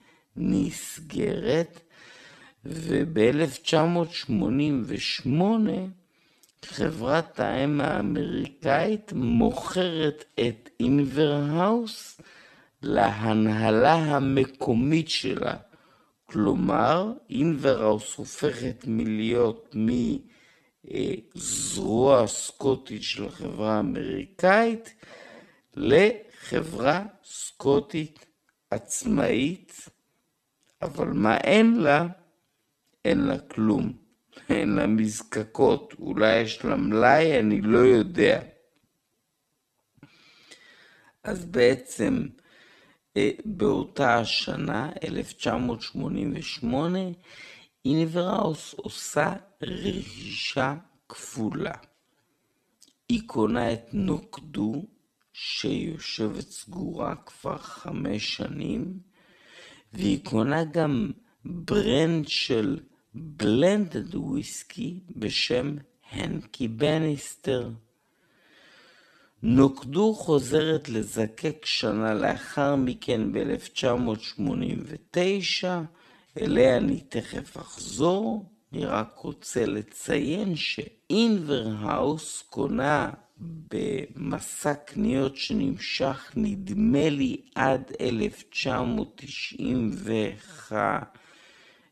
נסגרת, וב-1988 חברת האם האמריקאית מוכרת את אינברהאוס להנהלה המקומית שלה. כלומר, אינברהאוס הופכת מלהיות מלה מזרוע סקוטית של חברה האמריקאית לחברה סקוטית עצמאית, אבל מה אין לה? אין לה כלום, אין לה מזקקות, אולי יש לה מלאי, אני לא יודע. אז בעצם, באותה השנה, 1988, אינברהאוס עושה רכישה כפולה. היא קונה את נוקדו, שיושבת סגורה כבר חמש שנים, והיא קונה גם ברנד של בלנדד וויסקי בשם הנקי בניסטר. נוקדו חוזרת לזקק שנה לאחר מכן ב-1989, אליה אני תכף אחזור, אני רק רוצה לציין שאינברהאוס קונה במסע קניות שנמשך, נדמה לי, עד 1991.